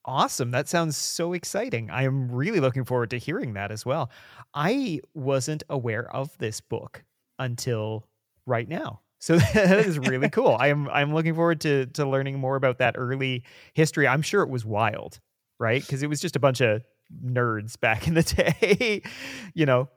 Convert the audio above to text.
awesome that sounds so exciting i am really looking forward to hearing that as well i wasn't aware of this book until right now so that is really cool i am i'm looking forward to to learning more about that early history i'm sure it was wild right because it was just a bunch of Nerds back in the day, you know,